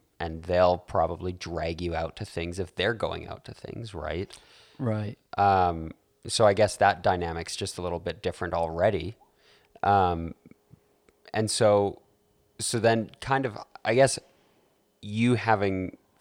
and they'll probably drag you out to things if they're going out to things, right? Right. Um so I guess that dynamic's just a little bit different already, um, and so, so then kind of I guess you having